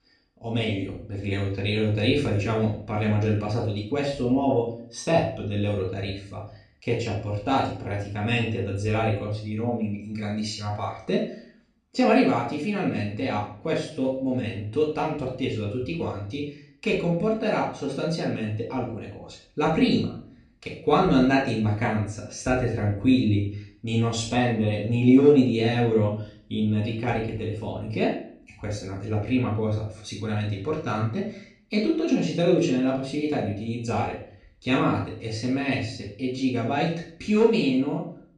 o meglio per l'euro tariffa diciamo parliamo già del passato di questo nuovo step dell'euro tariffa che ci ha portati praticamente ad azzerare i costi di roaming in grandissima parte, siamo arrivati finalmente a questo momento tanto atteso da tutti quanti che comporterà sostanzialmente alcune cose. La prima, che quando andate in vacanza state tranquilli di non spendere milioni di euro in ricariche telefoniche, e questa è la prima cosa sicuramente importante, e tutto ciò si traduce nella possibilità di utilizzare Chiamate, sms e gigabyte più o meno